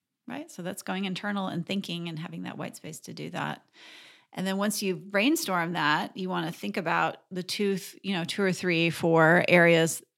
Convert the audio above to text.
right? So that's going internal and thinking and having that white space to do that. And then once you brainstorm that, you want to think about the two, you know, two or three, four areas